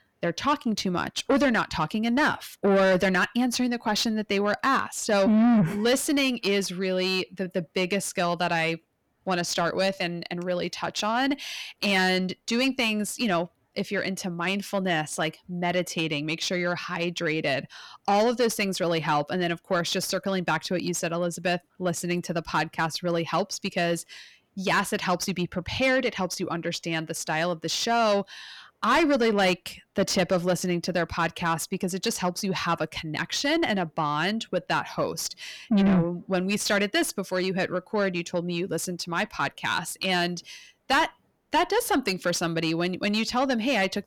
they're talking too much or they're not talking enough or they're not answering the question that they were asked. So mm. listening is really the the biggest skill that I want to start with and and really touch on and doing things, you know, if you're into mindfulness, like meditating, make sure you're hydrated. All of those things really help. And then, of course, just circling back to what you said, Elizabeth, listening to the podcast really helps because, yes, it helps you be prepared. It helps you understand the style of the show. I really like the tip of listening to their podcast because it just helps you have a connection and a bond with that host. Mm. You know, when we started this, before you hit record, you told me you listened to my podcast. And that, That does something for somebody when when you tell them, "Hey, I took